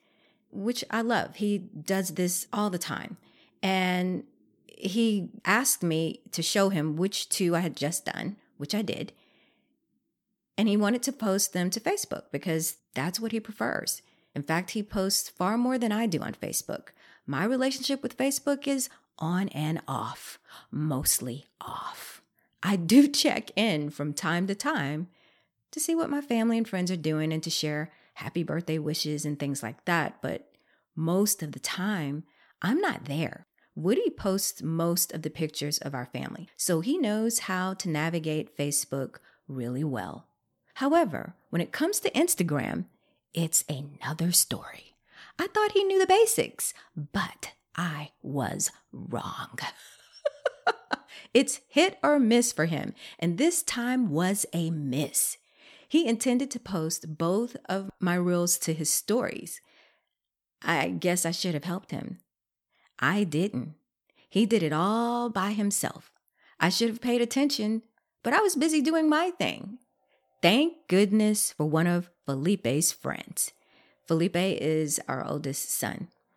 which I love. He does this all the time. And he asked me to show him which two I had just done, which I did. And he wanted to post them to Facebook because that's what he prefers. In fact, he posts far more than I do on Facebook. My relationship with Facebook is on and off, mostly off. I do check in from time to time to see what my family and friends are doing and to share happy birthday wishes and things like that, but most of the time I'm not there. Woody posts most of the pictures of our family, so he knows how to navigate Facebook really well. However, when it comes to Instagram, it's another story. I thought he knew the basics, but I was wrong. it's hit or miss for him, and this time was a miss. He intended to post both of my reels to his stories. I guess I should have helped him. I didn't. He did it all by himself. I should have paid attention, but I was busy doing my thing. Thank goodness for one of Felipe's friends. Felipe is our oldest son.